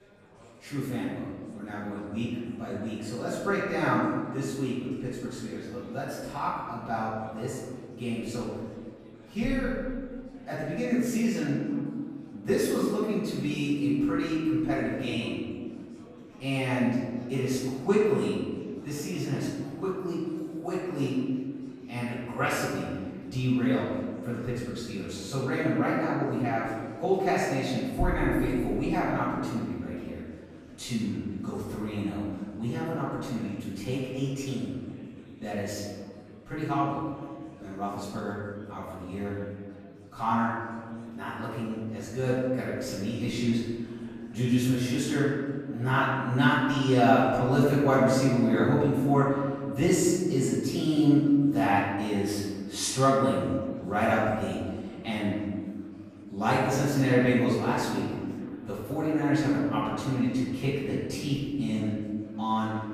true fan mode. We're now going week by week. So let's break down this week with the Pittsburgh Steelers. Let's talk about this game. So here at the beginning of the season this was looking to be a pretty competitive game and it is quickly this season has quickly quickly and aggressively derailed for the Pittsburgh Steelers. So, Raymond, right now, what we have Gold Cast Nation, 49er Faithful, we have an opportunity right here to go 3 0. We have an opportunity to take a team that is pretty hobbled. Ben Roethlisberger out for the year. Connor not looking as good, got some knee issues. Juju Smith Schuster not, not the uh, prolific wide receiver we are hoping for. This is a team that is struggling right out the gate and like the cincinnati bengals last week the 49ers have an opportunity to kick the teeth in on